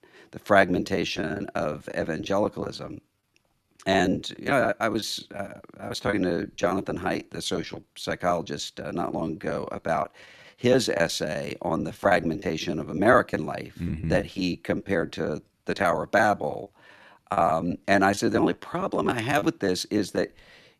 the fragmentation of evangelicalism and you know i, I was uh, i was talking to jonathan haidt the social psychologist uh, not long ago about his essay on the fragmentation of american life mm-hmm. that he compared to the tower of babel um, and i said the only problem i have with this is that